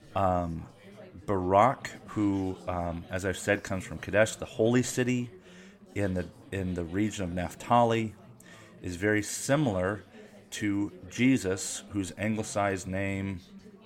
Um, Barak, who, um, as I've said, comes from Kadesh, the holy city in the in the region of Naphtali, is very similar to jesus whose anglicized name